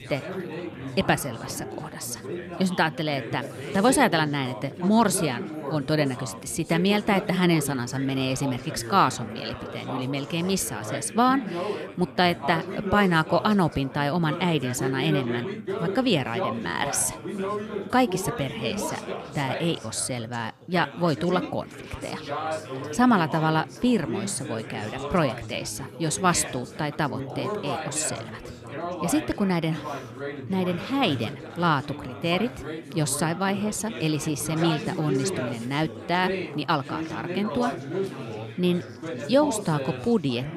epäselvässä kohdassa? Jos nyt ajattelee, että... Tai voisi ajatella näin, että morsian on todennäköisesti sitä mieltä, että hänen sanansa menee esimerkiksi kaason mielipiteen yli melkein missä asiassa vaan, mutta että painaako Anopin tai oman äidin sana enemmän vaikka vieraiden määrässä. Kaikissa perheissä tämä ei ole selvää ja voi tulla konflikteja. Samalla tavalla firmoissa voi käydä projekteissa, jos vastuut tai tavoitteet ei ole selvät. Ja sitten kun näiden, näiden häiden laatukriteerit, jossain vaiheessa, eli siis se, miltä onnistuminen näyttää, niin alkaa tarkentua, niin joustaako